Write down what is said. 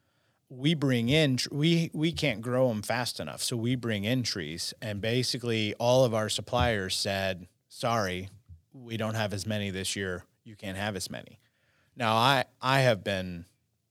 We bring in we we can't grow them fast enough, so we bring in trees. And basically, all of our suppliers said, "Sorry, we don't have as many this year. You can't have as many." Now, I I have been